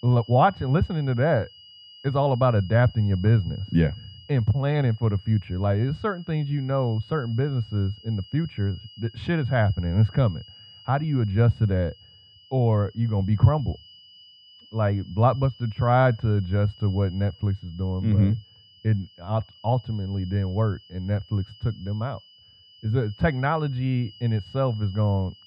watching listening to that is all about adapting your business. Yeah. And planning for the future. Like there's certain things you know, certain businesses in the future, that shit is happening. It's coming. How do you adjust to that or you're gonna be crumbled? Like Blockbuster tried to adjust to what Netflix is doing, mm-hmm. but it ultimately didn't work and Netflix took them out. Is Technology in itself is